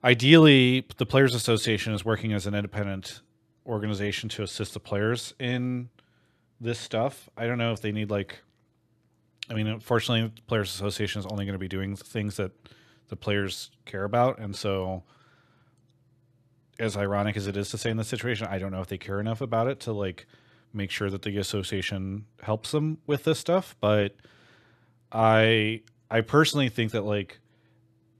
ideally, the Players Association is working as an independent organization to assist the players in this stuff. I don't know if they need like. I mean, unfortunately, the Players Association is only going to be doing things that the players care about, and so, as ironic as it is to say in this situation, I don't know if they care enough about it to like make sure that the association helps them with this stuff but i i personally think that like